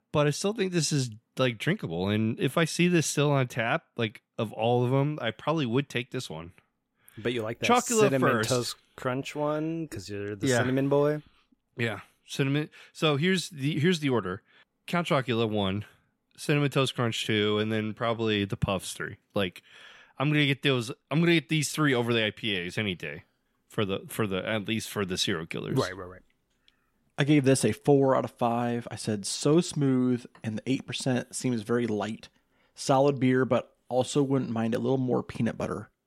but i still think this is like drinkable and if i see this still on tap like of all of them i probably would take this one but you like chocolate that chocolate toast crunch one because you're the yeah. cinnamon boy yeah cinnamon so here's the here's the order Count chocolate 1 cinnamon toast crunch 2 and then probably the puffs 3 like i'm gonna get those i'm gonna get these three over the ipas any day for the for the at least for the zero killers right right right. I gave this a four out of five. I said so smooth and the eight percent seems very light. Solid beer, but also wouldn't mind a little more peanut butter.